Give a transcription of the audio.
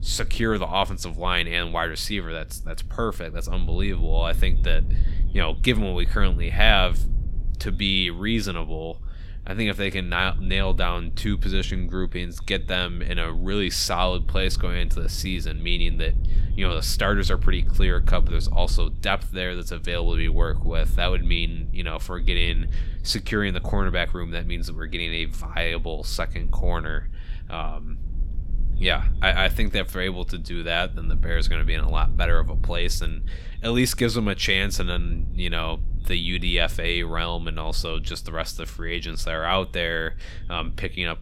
secure the offensive line and wide receiver. That's, that's perfect. That's unbelievable. I think that, you know, given what we currently have to be reasonable, I think if they can n- nail down two position groupings, get them in a really solid place going into the season, meaning that, you know, the starters are pretty clear cup, but there's also depth there that's available to be work with. That would mean, you know, for getting securing the cornerback room, that means that we're getting a viable second corner, um, yeah, I, I think that if they're able to do that, then the Bears are going to be in a lot better of a place and at least gives them a chance. And then, you know, the UDFA realm and also just the rest of the free agents that are out there um, picking up